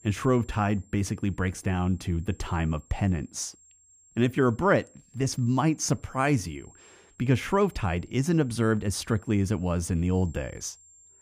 and shrove tide basically breaks down to the time of penance and if you're a Brit, this might surprise you, because Shrovetide isn't observed as strictly as it was in the old days.